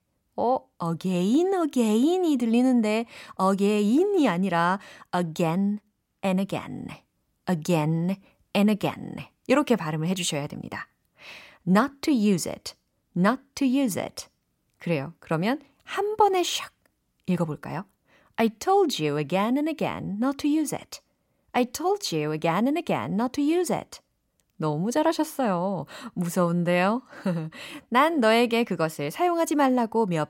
어, again, again이 들리는데, again이 아니라, again and again. again and again. 이렇게 발음을 해 주셔야 됩니다. Not to use it. Not to use it. 그래요. 그러면 한 번에 샥 읽어 볼까요? I told you again and again not to use it. I told you again and again not to use it. 너무 잘하셨어요. 무서운데요. 난 너에게 그것을 사용하지 말라고 몇